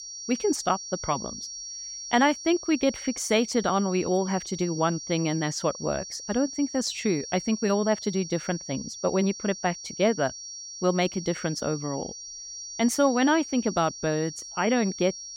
we can stop the problems. And I think we get fixated on we all have to do one thing and that's what works. I don't think that's true. I think we all have to do different things. But when you put it back together, we'll make a difference overall. And so when I think about birds, I don't get